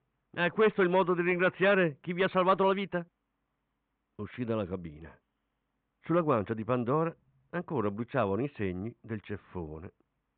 È questo il modo di ringraziare chi vi ha salvato la vita? uscì dalla cabina. Sulla guancia di Pandora ancora bruciavano i segni del ceffone,